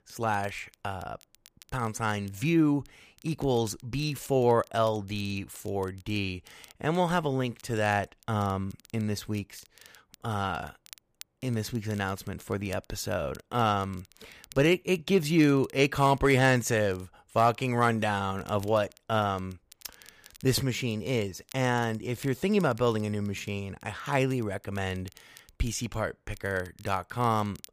slash, uh, pound sign view equals B4LD4D. And we'll have a link to that, um, in this week's, uh, in this week's announcement for the episode. Um, but it, it gives you a comprehensive fucking rundown of what, um, this machine is. And if you're thinking about building a new machine, I highly recommend PCPartPicker.com.